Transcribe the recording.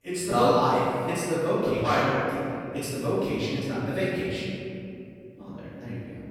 It's the, the vo- life, it's the vocation the priority. It's the vocation. it's not the vacation. Oh, there, there you go.